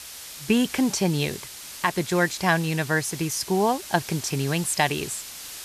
Be continued at the Georgetown University School of Continuing Studies.